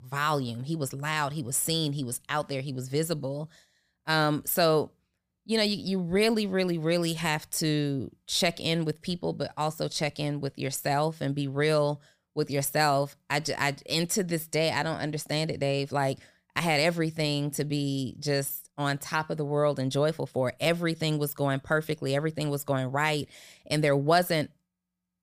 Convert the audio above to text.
volume. He was loud, he was seen, he was out there, he was visible. Um, so, you know, you, you really, really, really have to check in with people, but also check in with yourself and be real with yourself. I, I, into this day, I don't understand it, Dave. Like, I had everything to be just on top of the world and joyful for. Everything was going perfectly, everything was going right. And there wasn't